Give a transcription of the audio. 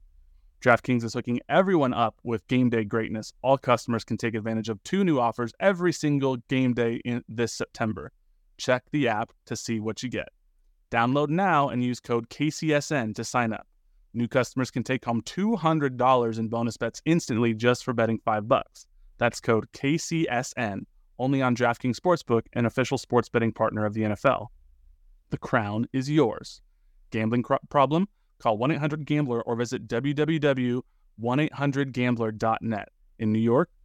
DraftKings is hooking everyone up with game day greatness. All customers can take advantage of two new offers every single game day in this September. Check the app to see what you get. Download now and use code KCSN to sign up. New customers can take home two hundred dollars in bonus bets instantly just for betting five bucks. That's code KCSN, only on DraftKings Sportsbook, an official sports betting partner of the NFL. The crown is yours. Gambling cro- problem? Call 1-800-GAMBLER or visit www.1800gambler.net. In New York,